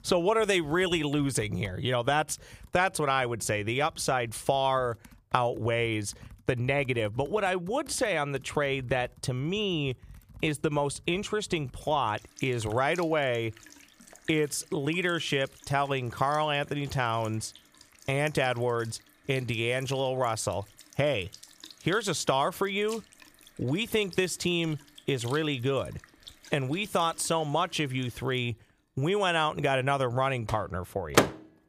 so what are they really losing here? You know, that's that's what I would say. The upside far outweighs the negative. But what I would say on the trade that to me is the most interesting plot is right away. It's leadership telling Carl Anthony Towns, Ant Edwards, and D'Angelo Russell, hey, here's a star for you. We think this team is really good. And we thought so much of you three, we went out and got another running partner for you.